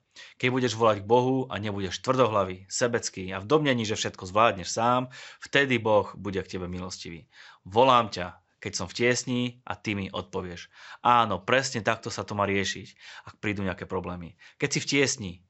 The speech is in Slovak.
Keď budeš volať k Bohu a nebudeš tvrdohlavý, sebecký a v domnení, že všetko zvládneš sám, vtedy Boh bude k tebe milostivý. Volám ťa keď som v tiesni a ty mi odpovieš. Áno, presne takto sa to má riešiť, ak prídu nejaké problémy. Keď si v tiesni,